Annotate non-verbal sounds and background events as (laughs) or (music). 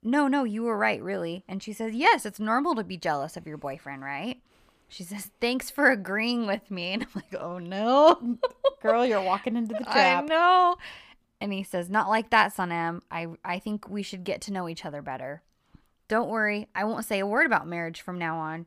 no no you were right really and she says yes it's normal to be jealous of your boyfriend right she says thanks for agreeing with me and i'm like oh no girl you're walking into the trap (laughs) no and he says not like that son i i think we should get to know each other better don't worry i won't say a word about marriage from now on